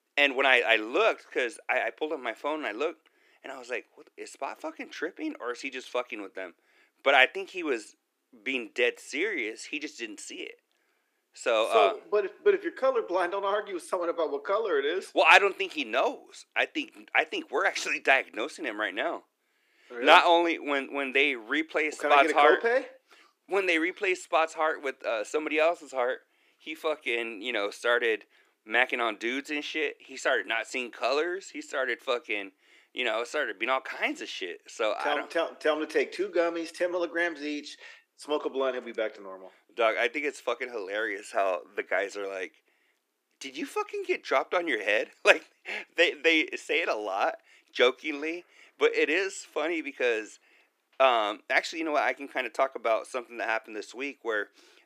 And when I I looked because I, I pulled up my phone and I looked and I was like, what, is Spot fucking tripping or is he just fucking with them? But I think he was being dead serious. He just didn't see it. So, so um, but if, but if you're colorblind, don't argue with someone about what color it is. Well, I don't think he knows. I think I think we're actually diagnosing him right now. Really? Not only when when they replaced well, can Spot's heart, when they replaced Spot's heart with uh, somebody else's heart, he fucking you know started macking on dudes and shit. He started not seeing colors. He started fucking. You know, it started being all kinds of shit. So tell I. Don't... Them, tell tell him to take two gummies, 10 milligrams each, smoke a blunt, he'll be back to normal. Dog, I think it's fucking hilarious how the guys are like, did you fucking get dropped on your head? Like, they, they say it a lot jokingly, but it is funny because, um, actually, you know what? I can kind of talk about something that happened this week where